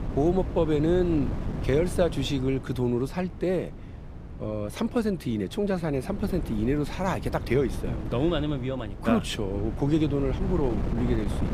보험업법에는 계열사 주식을 그 돈으로 살때어3% 이내, 총 자산의 3% 이내로 사라. 이렇게 딱 되어 있어요. 음, 너무 많으면 위험하니까. 그렇죠. 음. 고객의 돈을 함부로 굴리게 될수